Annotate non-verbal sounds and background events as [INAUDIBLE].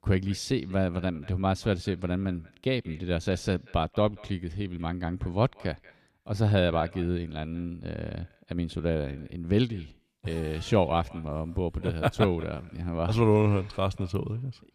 jeg ikke lige se, hvad, hvordan, det var meget svært at se, hvordan man gav dem det der. Så jeg sad bare dobbeltklikket helt vildt mange gange på vodka. Og så havde jeg bare givet en eller anden øh, af mine soldater en, en vældig øh, sjov aften, hvor bor på det her [LAUGHS] tog der. han var. var... så var det under resten af toget, ikke? Altså?